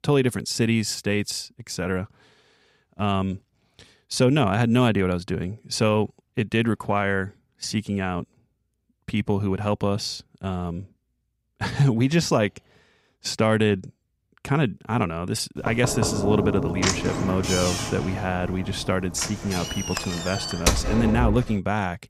Totally different cities, states, etc. Um, so no, I had no idea what I was doing. So. It did require seeking out people who would help us. Um, we just like started kind of, I don't know, this, I guess this is a little bit of the leadership mojo that we had. We just started seeking out people to invest in us. And then now looking back,